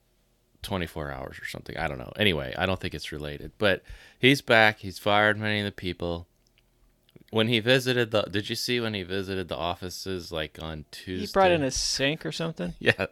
twenty four hours or something. I don't know. Anyway, I don't think it's related. But he's back. He's fired many of the people. When he visited the, did you see when he visited the offices like on Tuesday? He brought in a sink or something. Yeah,